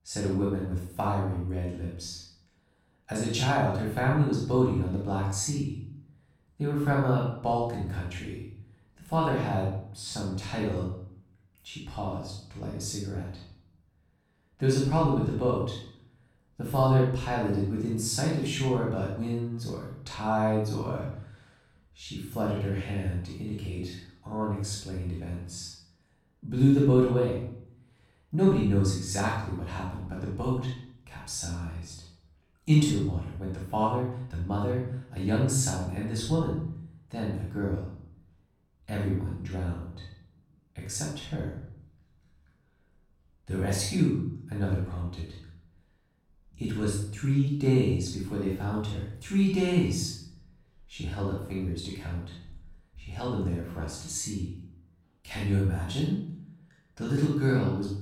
said a woman with fiery red lips. As a child, her family was boating on the Black Sea. They were from a Balkan country. The father had some title. She paused to light a cigarette. There was a problem with the boat. The father piloted within sight of shore, but winds or tides or. She fluttered her hand to indicate unexplained events. Blew the boat away. Nobody knows exactly what happened, but the boat capsized. Into the water went the father, the mother, a young son, and this woman, then a girl. Everyone drowned, except her. The rescue, another prompted. It was three days before they found her. Three days! She held up fingers to count. She held them there for us to see. Can you imagine? The little girl was